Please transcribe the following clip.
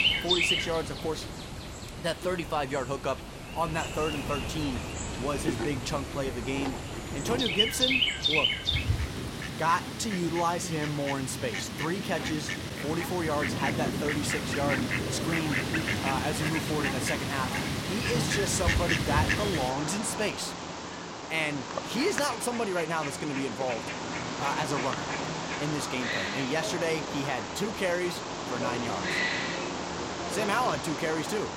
46 yards. Of course, that 35-yard hookup on that third and 13 was his big chunk play of the game. Antonio Gibson, look. Got to utilize him more in space. Three catches, 44 yards. Had that 36-yard screen. Uh, as we move forward in that second half, he is just somebody that belongs in space, and he is not somebody right now that's going to be involved uh, as a runner in this game plan. And yesterday, he had two carries for nine yards. Sam Howell had two carries too.